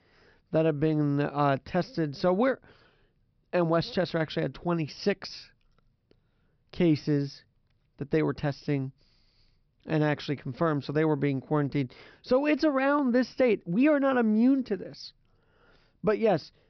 that have been uh, tested. So we're. And Westchester actually had 26 cases that they were testing and actually confirmed. So they were being quarantined. So it's around this state. We are not immune to this. But yes,